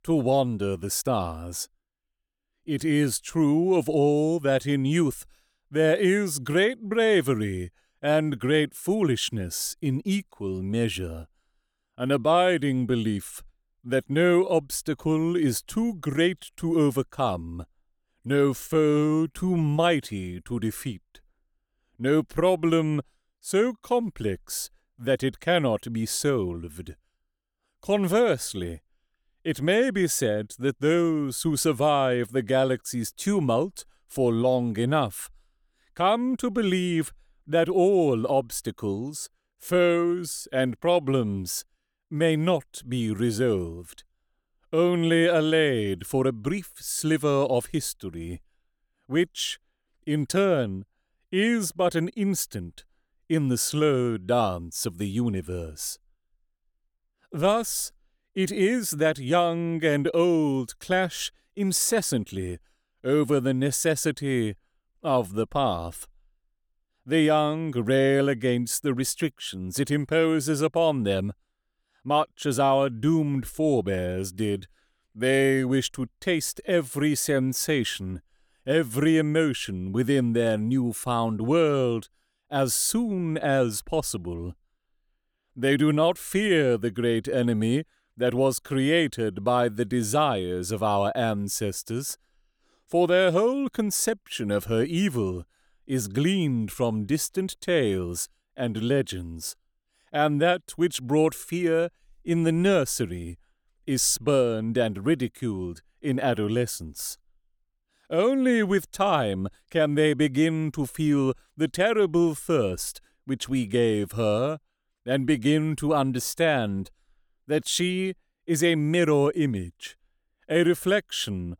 to wander the stars. It is true of all that in youth there is great bravery and great foolishness in equal measure, an abiding belief that no obstacle is too great to overcome, no foe too mighty to defeat, no problem so complex that it cannot be solved. Conversely, it may be said that those who survive the galaxy's tumult for long enough, come to believe that all obstacles, foes, and problems may not be resolved, only allayed for a brief sliver of history, which, in turn, is but an instant in the slow dance of the universe thus it is that young and old clash incessantly over the necessity of the path the young rail against the restrictions it imposes upon them much as our doomed forebears did they wish to taste every sensation every emotion within their new-found world as soon as possible they do not fear the great enemy that was created by the desires of our ancestors, for their whole conception of her evil is gleaned from distant tales and legends, and that which brought fear in the nursery is spurned and ridiculed in adolescence. Only with time can they begin to feel the terrible thirst which we gave her. And begin to understand that she is a mirror image, a reflection